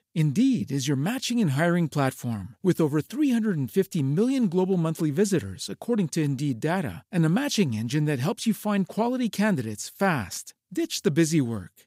Indeed is your matching and hiring platform with over 350 million global monthly visitors, according to Indeed data, and a matching engine that helps you find quality candidates fast. Ditch the busy work.